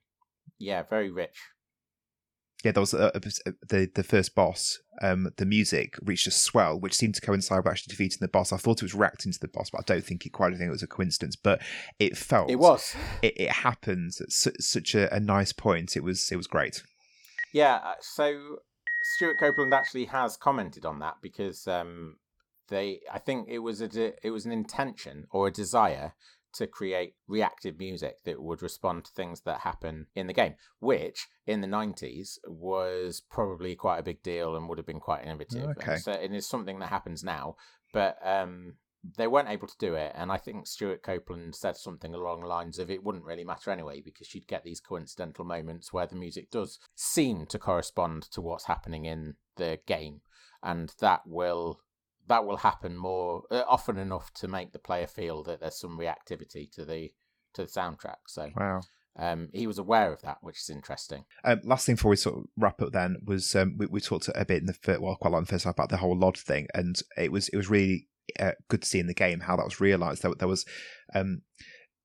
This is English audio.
Yeah, very rich. Yeah, there was a, a, a, the, the first boss, um, the music reached a swell, which seemed to coincide with actually defeating the boss. I thought it was reacting to the boss, but I don't think it quite I think it was a coincidence. But it felt it was it it happened at su- such a, a nice point. It was it was great. Yeah, so Stuart Copeland actually has commented on that because um, they I think it was a de- it was an intention or a desire to create reactive music that would respond to things that happen in the game, which in the 90s was probably quite a big deal and would have been quite innovative. Okay. And so it's something that happens now, but um, they weren't able to do it. And I think Stuart Copeland said something along the lines of it wouldn't really matter anyway because you'd get these coincidental moments where the music does seem to correspond to what's happening in the game. And that will. That will happen more often enough to make the player feel that there's some reactivity to the to the soundtrack. So wow. um, he was aware of that, which is interesting. Um, last thing before we sort of wrap up, then was um, we, we talked a bit in the first, well, quite long in the first half about the whole LOD thing, and it was it was really uh, good to see in the game how that was realised. There, there was um